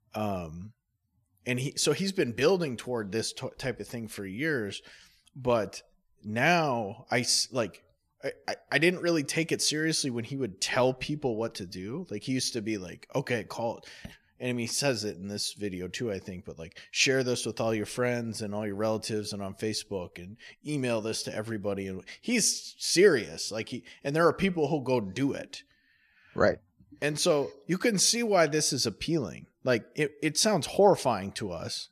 Um, and he. so he's been building toward this t- type of thing for years. But now I like, I, I didn't really take it seriously when he would tell people what to do. Like, he used to be like, okay, call it and he says it in this video too I think but like share this with all your friends and all your relatives and on Facebook and email this to everybody and he's serious like he and there are people who go do it right and so you can see why this is appealing like it it sounds horrifying to us